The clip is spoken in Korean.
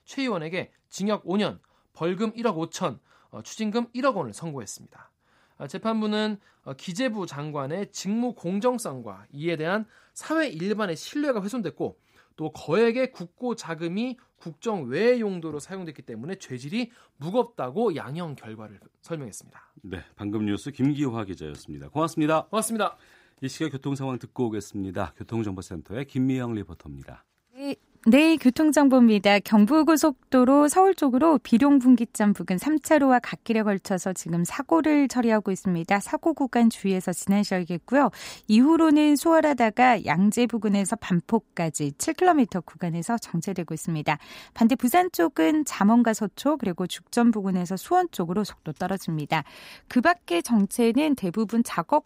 최 의원에게 징역 5년, 벌금 1억 5천, 추징금 1억 원을 선고했습니다. 재판부는 기재부 장관의 직무 공정성과 이에 대한 사회 일반의 신뢰가 훼손됐고. 또 거액의 국고 자금이 국정 외 용도로 사용됐기 때문에 죄질이 무겁다고 양형 결과를 설명했습니다. 네, 방금 뉴스 김기화 기자였습니다. 고맙습니다. 고맙습니다. 이 시각 교통 상황 듣고 오겠습니다. 교통 정보 센터의 김미영 리포터입니다. 네, 교통정보입니다. 경부고속도로 서울 쪽으로 비룡분기점 부근 3차로와 갓길에 걸쳐서 지금 사고를 처리하고 있습니다. 사고 구간 주의해서 지나셔야겠고요. 이후로는 수월하다가 양재 부근에서 반포까지 7km 구간에서 정체되고 있습니다. 반대 부산 쪽은 잠원과 서초 그리고 죽전 부근에서 수원 쪽으로 속도 떨어집니다. 그밖에 정체는 대부분 작업